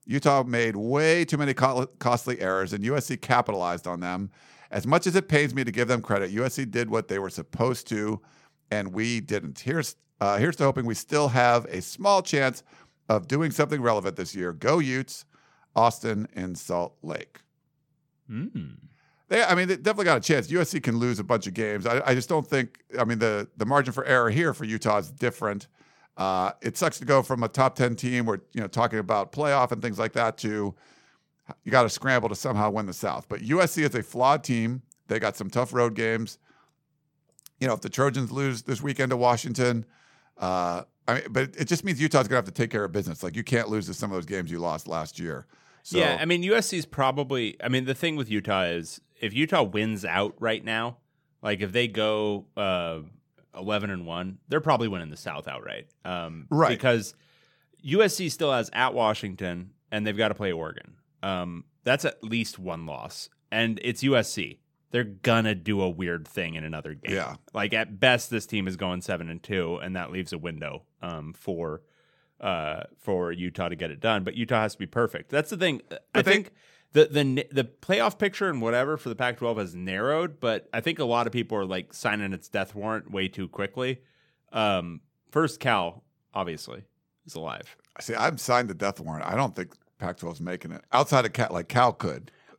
Utah made way too many costly errors, and USC capitalized on them. As much as it pains me to give them credit, USC did what they were supposed to, and we didn't. Here's uh here's the hoping we still have a small chance. Of doing something relevant this year. Go Utes, Austin, and Salt Lake. Mm. They I mean they definitely got a chance. USC can lose a bunch of games. I, I just don't think, I mean, the, the margin for error here for Utah is different. Uh, it sucks to go from a top 10 team where, you know, talking about playoff and things like that to you got to scramble to somehow win the South. But USC is a flawed team. They got some tough road games. You know, if the Trojans lose this weekend to Washington, uh, I mean, but it just means Utah is going to have to take care of business. Like you can't lose to some of those games you lost last year. So. Yeah, I mean USC is probably. I mean the thing with Utah is if Utah wins out right now, like if they go uh, eleven and one, they're probably winning the South outright, um, right? Because USC still has at Washington and they've got to play Oregon. Um, that's at least one loss, and it's USC. They're gonna do a weird thing in another game. Yeah. Like at best, this team is going seven and two, and that leaves a window um, for uh, for Utah to get it done. But Utah has to be perfect. That's the thing. I, I think, think the the the playoff picture and whatever for the Pac 12 has narrowed, but I think a lot of people are like signing its death warrant way too quickly. Um, first, Cal, obviously, is alive. See, I've signed the death warrant. I don't think Pac 12 is making it outside of Cal, like Cal could.